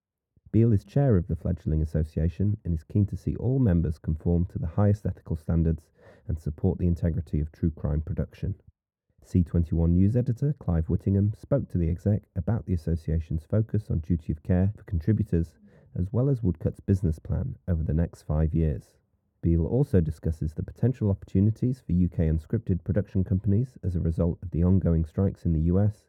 Beale is chair of the fledgling association and is keen to see all members conform to the highest ethical standards and support the integrity of true crime production. C21 News editor Clive Whittingham spoke to the exec about the association's focus on duty of care for contributors, as well as Woodcut's business plan over the next five years. Beale also discusses the potential opportunities for UK unscripted production companies as a result of the ongoing strikes in the US